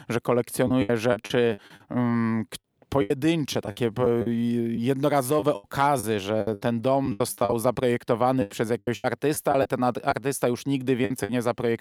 że kolekcjonuje rzeczy. Pojedyncze, takie jednorazowe okazy, że ten dom został zaprojektowany przez jakiegoś artysta, ale ten artysta już nigdy więcej nie